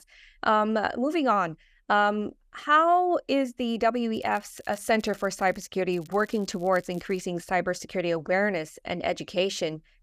Um uh, Moving on, Um, how is the WEF's uh, Center for Cybersecurity working towards increasing cybersecurity awareness and education